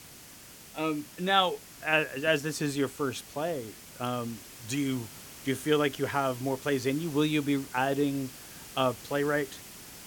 Um, now, as, as this is your first play, um, do you do you feel like you have more plays in you? Will you be adding a uh, playwright